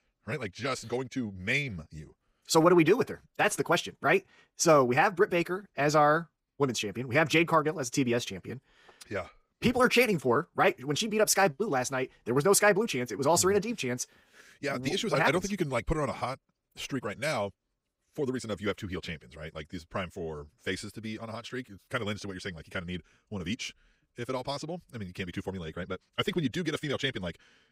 Right, like just going to maim you. So, what do we do with her? That's the question, right? So, we have Britt Baker as our women's champion, we have Jade Cargill as a TBS champion. Yeah, people are chanting for her, right? When she beat up Sky Blue last night, there was no Sky Blue chance, it was all Serena mm-hmm. Deep chance. Yeah, the Wh- issue is, I, I don't think you can like put her on a hot streak right now. For the reason of you have two heel champions, right? Like these prime four faces to be on a hot streak. It kind of lends to what you're saying. Like you kind of need one of each, if at all possible. I mean, you can't be too formulaic, right? But I think when you do get a female champion, like